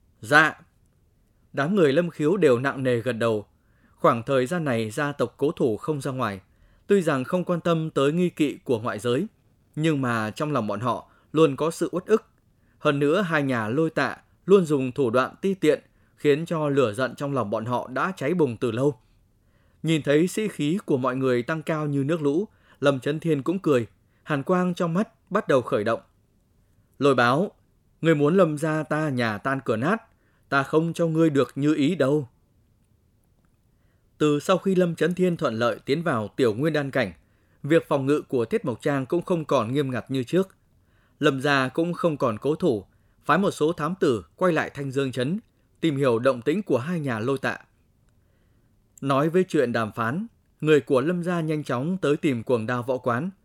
Dạ, đám người Lâm Khiếu đều nặng nề gần đầu. Khoảng thời gian này gia tộc cố thủ không ra ngoài, tuy rằng không quan tâm tới nghi kỵ của ngoại giới, nhưng mà trong lòng bọn họ luôn có sự uất ức. Hơn nữa hai nhà lôi tạ luôn dùng thủ đoạn ti tiện khiến cho lửa giận trong lòng bọn họ đã cháy bùng từ lâu. Nhìn thấy sĩ khí của mọi người tăng cao như nước lũ, Lâm Trấn Thiên cũng cười, hàn quang trong mắt bắt đầu khởi động. Lôi báo, người muốn Lâm ra ta nhà tan cửa nát, ta không cho ngươi được như ý đâu. Từ sau khi Lâm Trấn Thiên thuận lợi tiến vào tiểu nguyên đan cảnh, việc phòng ngự của Thiết Mộc Trang cũng không còn nghiêm ngặt như trước. Lâm già cũng không còn cố thủ, phái một số thám tử quay lại thanh dương chấn, tìm hiểu động tĩnh của hai nhà lôi tạ nói với chuyện đàm phán người của lâm gia nhanh chóng tới tìm cuồng đao võ quán